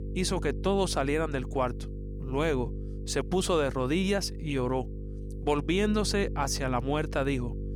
hizo que todos salieran del cuarto, luego se puso de rodillas y oró. Volviéndose hacia la muerta, dijo,